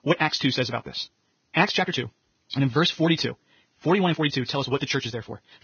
what Acts 2 says about this. Acts chapter 2, and in verse 42, 41 and 42 tell us what the church is there for.